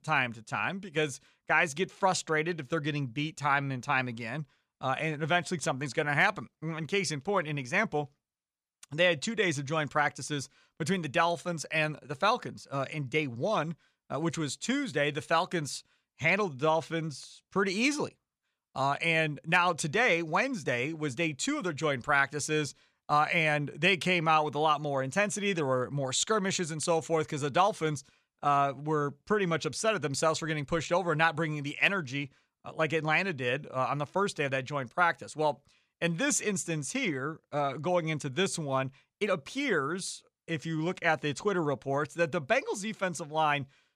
time to time because guys get frustrated if they're getting beat time and time again. Uh, and eventually something's going to happen. In case in point, an example, they had two days of joint practices between the Dolphins and the Falcons. Uh, in day one, uh, which was Tuesday, the Falcons handled the Dolphins pretty easily. Uh, and now today, Wednesday, was day two of their joint practices. Uh, and they came out with a lot more intensity there were more skirmishes and so forth because the dolphins uh, were pretty much upset at themselves for getting pushed over and not bringing the energy uh, like atlanta did uh, on the first day of that joint practice well in this instance here uh, going into this one it appears if you look at the twitter reports that the bengals defensive line